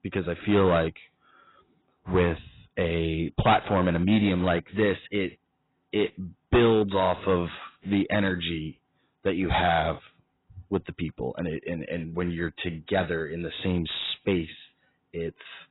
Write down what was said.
because I feel like with a platform and a medium like this, it it builds off of the energy that you have. With the people, and, it, and and when you're together in the same space, it's uh,